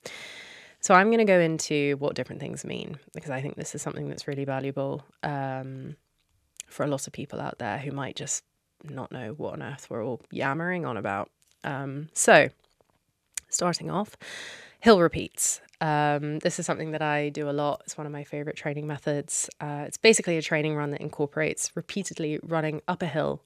so I'm going to go into what different things mean because I think this is something that's really valuable um, for a lot of people out there who might just not know what on earth we're all yammering on about. Um, so, starting off, hill repeats. Um, this is something that I do a lot. It's one of my favorite training methods. Uh, it's basically a training run that incorporates repeatedly running up a hill